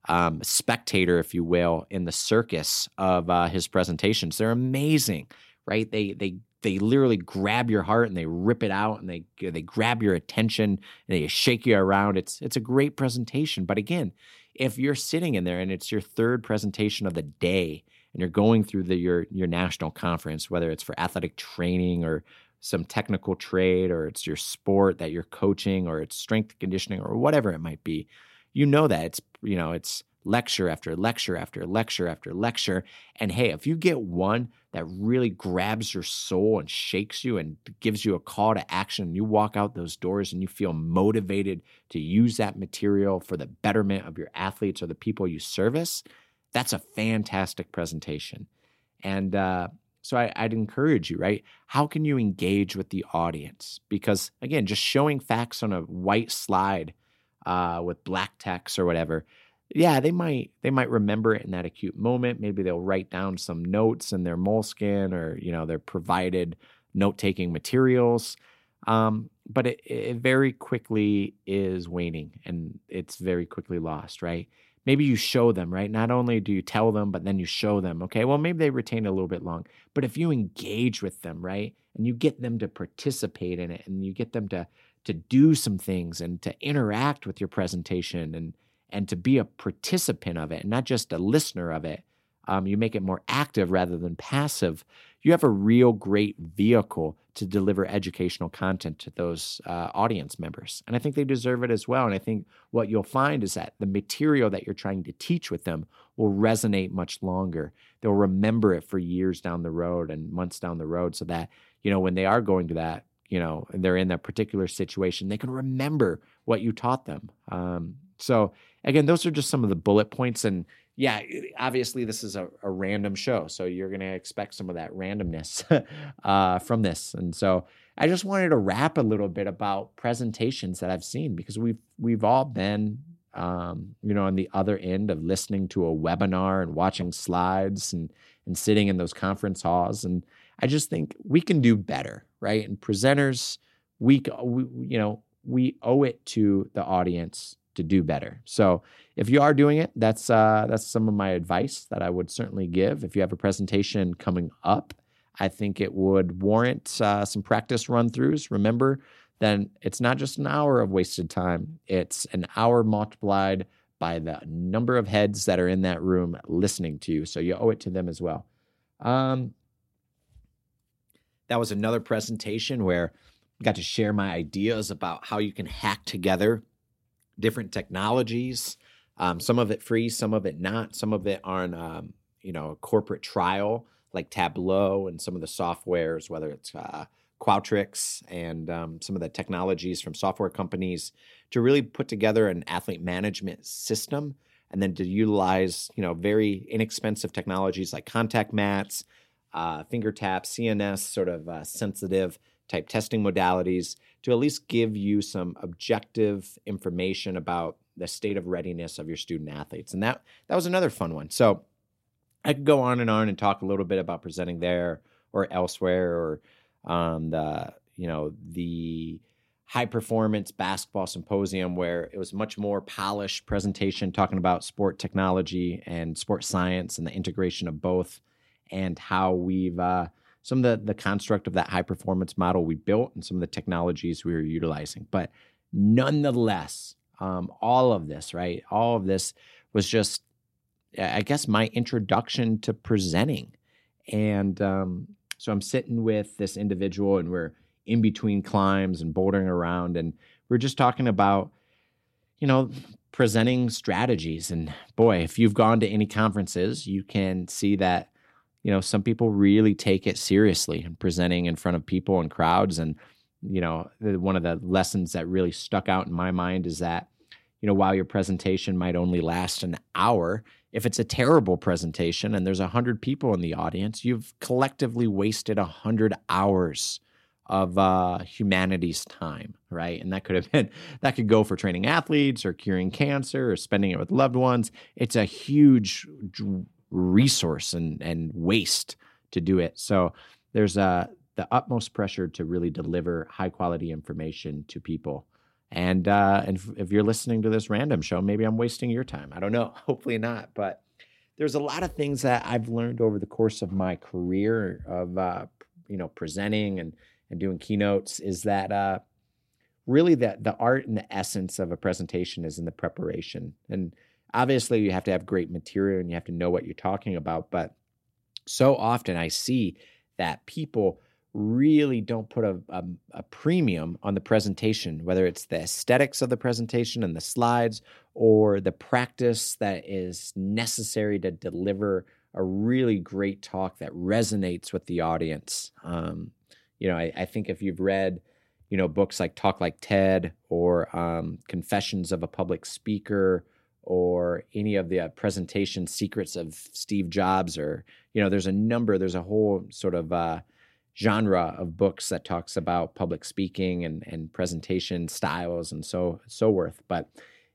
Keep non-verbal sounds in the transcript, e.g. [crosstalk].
um, spectator, if you will, in the circus of uh, his presentations, they're amazing, right? They, they they literally grab your heart and they rip it out and they, they grab your attention and they shake you around. It's, it's a great presentation. But again, if you're sitting in there and it's your third presentation of the day, and you're going through the, your your national conference, whether it's for athletic training or some technical trade, or it's your sport that you're coaching, or it's strength conditioning, or whatever it might be. You know that it's you know it's lecture after lecture after lecture after lecture. And hey, if you get one that really grabs your soul and shakes you and gives you a call to action, you walk out those doors and you feel motivated to use that material for the betterment of your athletes or the people you service. That's a fantastic presentation, and uh, so I, I'd encourage you. Right? How can you engage with the audience? Because again, just showing facts on a white slide uh, with black text or whatever, yeah, they might they might remember it in that acute moment. Maybe they'll write down some notes in their moleskin or you know their provided note taking materials. Um, but it, it very quickly is waning, and it's very quickly lost. Right. Maybe you show them, right? Not only do you tell them, but then you show them, okay, well, maybe they retain a little bit long, but if you engage with them, right, and you get them to participate in it and you get them to to do some things and to interact with your presentation and, and to be a participant of it and not just a listener of it. Um, you make it more active rather than passive. You have a real great vehicle to deliver educational content to those uh, audience members. And I think they deserve it as well. And I think what you'll find is that the material that you're trying to teach with them will resonate much longer. They'll remember it for years down the road and months down the road so that you know when they are going to that, you know, and they're in that particular situation, they can remember what you taught them. Um, so again, those are just some of the bullet points, and yeah, obviously this is a, a random show, so you're gonna expect some of that randomness [laughs] uh, from this. And so I just wanted to wrap a little bit about presentations that I've seen because we've we've all been um, you know on the other end of listening to a webinar and watching slides and and sitting in those conference halls, and I just think we can do better, right? And presenters, we, we you know we owe it to the audience to do better so if you are doing it that's uh that's some of my advice that i would certainly give if you have a presentation coming up i think it would warrant uh some practice run throughs remember then it's not just an hour of wasted time it's an hour multiplied by the number of heads that are in that room listening to you so you owe it to them as well um that was another presentation where i got to share my ideas about how you can hack together Different technologies, um, some of it free, some of it not, some of it on um, you know a corporate trial like Tableau and some of the softwares, whether it's uh, Qualtrics and um, some of the technologies from software companies to really put together an athlete management system, and then to utilize you know very inexpensive technologies like contact mats. Uh, finger tap, CNS, sort of uh, sensitive type testing modalities to at least give you some objective information about the state of readiness of your student athletes, and that that was another fun one. So I could go on and on and talk a little bit about presenting there or elsewhere, or um, the you know the high performance basketball symposium where it was much more polished presentation talking about sport technology and sport science and the integration of both. And how we've, uh, some of the the construct of that high performance model we built and some of the technologies we were utilizing. But nonetheless, um, all of this, right? All of this was just, I guess, my introduction to presenting. And um, so I'm sitting with this individual and we're in between climbs and bouldering around and we're just talking about, you know, presenting strategies. And boy, if you've gone to any conferences, you can see that. You know, some people really take it seriously and presenting in front of people and crowds. And you know, one of the lessons that really stuck out in my mind is that, you know, while your presentation might only last an hour, if it's a terrible presentation and there's a hundred people in the audience, you've collectively wasted a hundred hours of uh humanity's time, right? And that could have been that could go for training athletes, or curing cancer, or spending it with loved ones. It's a huge resource and and waste to do it. So there's uh the utmost pressure to really deliver high quality information to people. And uh and f- if you're listening to this random show, maybe I'm wasting your time. I don't know. Hopefully not, but there's a lot of things that I've learned over the course of my career of uh you know, presenting and and doing keynotes is that uh really that the art and the essence of a presentation is in the preparation and Obviously, you have to have great material and you have to know what you're talking about. But so often I see that people really don't put a a premium on the presentation, whether it's the aesthetics of the presentation and the slides or the practice that is necessary to deliver a really great talk that resonates with the audience. Um, You know, I I think if you've read, you know, books like Talk Like Ted or um, Confessions of a Public Speaker, or any of the uh, presentation secrets of Steve Jobs, or you know, there's a number, there's a whole sort of uh, genre of books that talks about public speaking and, and presentation styles, and so so worth. But